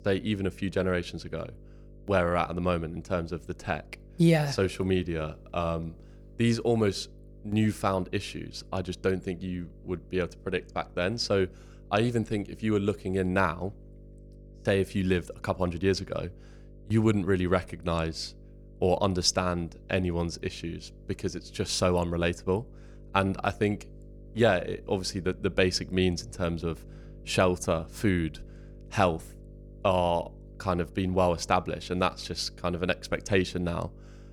say even a few generations ago, where we're at at the moment in terms of the tech, yeah. social media. Um, these almost... Newfound issues I just don't think you would be able to predict back then, so I even think if you were looking in now, say if you lived a couple hundred years ago, you wouldn't really recognize or understand anyone 's issues because it's just so unrelatable and I think yeah it, obviously the the basic means in terms of shelter food health are kind of been well established and that's just kind of an expectation now,